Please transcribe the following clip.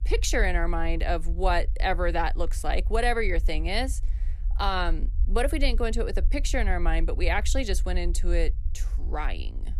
picture in our mind of whatever that looks like, whatever your thing is? Um, what if we didn't go into it with a picture in our mind, but we actually just went into it trying,